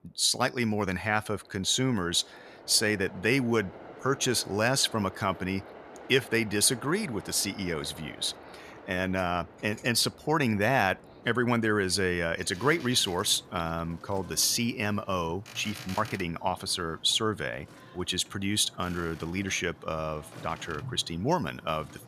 Slightly more than half of consumers say that they would purchase less from a company if they disagreed with the CEO's views. And uh, and, and supporting that, everyone there is a uh, it's a great resource um, called the CMO Chief Marketing Officer Survey, which is produced under the leadership of Dr. Christine Mormon of the.